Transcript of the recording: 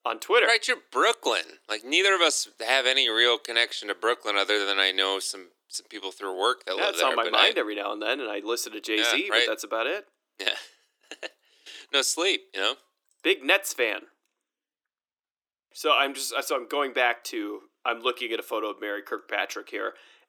on Twitter. Right, you're Brooklyn. Like, neither of us have any real connection to Brooklyn other than I know some, some people through work that yeah, live it's there. that's on my mind I, every now and then, and I listen to Jay Z, yeah, right. but that's about it. Yeah. no sleep, you know? Big Nets fan. So I'm just so I'm going back to I'm looking at a photo of Mary Kirkpatrick here,